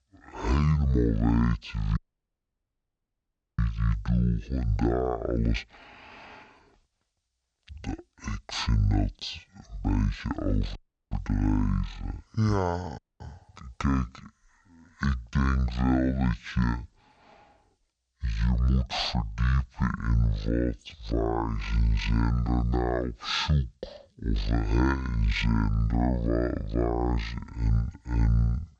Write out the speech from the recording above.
helemaal weten wie die doel en daar alles. Dat, ik vind dat een beetje overdreven. Ja. Kijk, ik denk wel dat je je moet verdiepen in wat waar is een zender naar op zoek. Of hè, een zender, waar, waar is een, een,